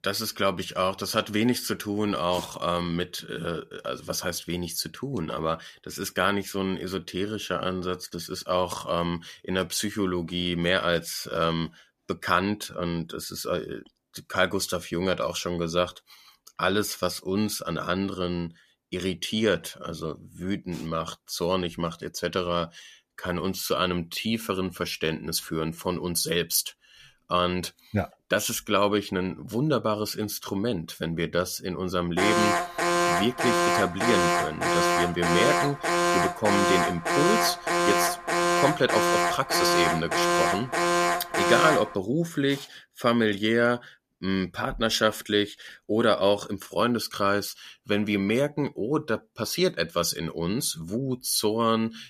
das ist glaube ich auch. Das hat wenig zu tun, auch ähm, mit. Äh, also was heißt wenig zu tun? Aber das ist gar nicht so ein esoterischer Ansatz. Das ist auch ähm, in der Psychologie mehr als ähm, bekannt. Und es ist Karl äh, Gustav Jung hat auch schon gesagt. Alles, was uns an anderen irritiert, also wütend macht, zornig macht, etc., kann uns zu einem tieferen Verständnis führen von uns selbst. Und ja. das ist, glaube ich, ein wunderbares Instrument, wenn wir das in unserem Leben wirklich etablieren können, dass wir, wir merken, wir bekommen den Impuls, jetzt komplett auf, auf Praxisebene gesprochen, egal ob beruflich, familiär, Partnerschaftlich oder auch im Freundeskreis, wenn wir merken, oh, da passiert etwas in uns, Wut, Zorn